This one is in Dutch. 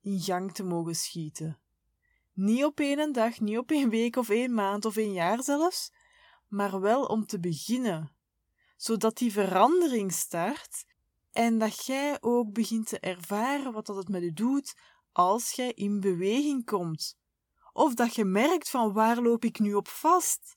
in gang te mogen schieten. Niet op één dag, niet op één week of één maand of één jaar zelfs, maar wel om te beginnen, zodat die verandering start en dat jij ook begint te ervaren wat dat met je doet als jij in beweging komt. Of dat je merkt van waar loop ik nu op vast?